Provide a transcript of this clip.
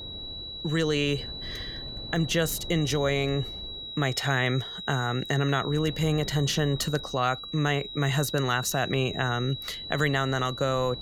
really, I'm just enjoying. My time, um, and I'm not really paying attention to the clock. My my husband laughs at me. Um, every now and then, I'll go